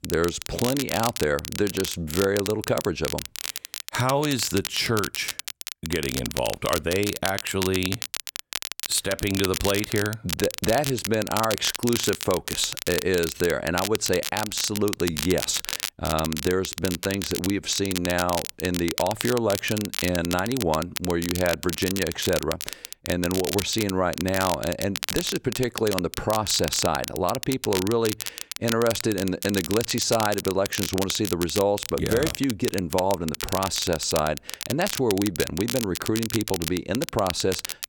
there's plenty out there they just very little coverage of them how is the church getting involved are they actually Stepping to the plate here? Th- that has been our exclusive focus, is there? And I would say absolutely yes. Um, there's been things that we have seen now in the off year election in 91, where you had Virginia, et cetera. And then what we're seeing right now, and this is particularly on the process side. A lot of people are really interested in the, in the glitzy side of elections, want to see the results, but yeah. very few get involved in the process side. And that's where we've been. We've been recruiting people to be in the process,